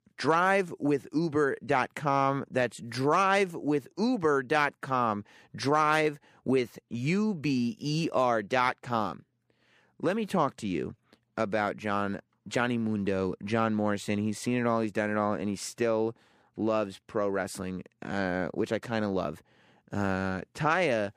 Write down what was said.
DriveWithUber.com. That's DriveWithUber.com. DriveWithUber.com dot R.com. Let me talk to you about John Johnny Mundo, John Morrison. He's seen it all, he's done it all, and he still loves pro wrestling, uh, which I kind of love. Uh, Taya, uh,